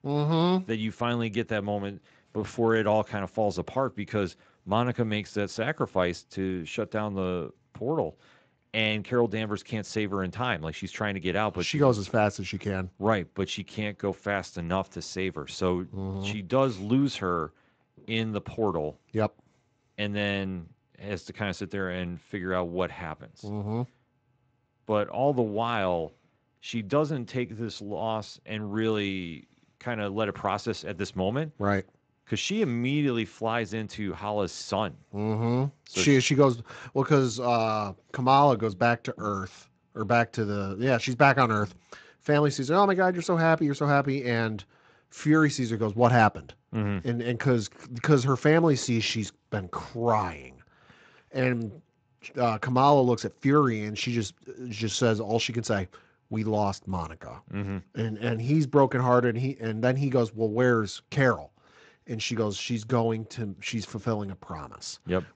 mm-hmm. that you finally get that moment before it all kind of falls apart because Monica makes that sacrifice to shut down the portal. And Carol Danvers can't save her in time. Like she's trying to get out, but she, she goes as fast as she can. Right. But she can't go fast enough to save her. So mm-hmm. she does lose her in the portal. Yep. And then has to kind of sit there and figure out what happens. Mm-hmm. But all the while, she doesn't take this loss and really kind of let it process at this moment. Right. Cause she immediately flies into Hala's son. Mm-hmm. So she, she she goes well because uh, Kamala goes back to Earth or back to the yeah she's back on Earth. Family sees her. Oh my God, you're so happy, you're so happy. And Fury sees her. Goes, what happened? Mm-hmm. And because and her family sees she's been crying, and uh, Kamala looks at Fury and she just just says all she can say, we lost Monica. Mm-hmm. And and he's brokenhearted. hearted. He and then he goes, well, where's Carol? And she goes. She's going to. She's fulfilling a promise,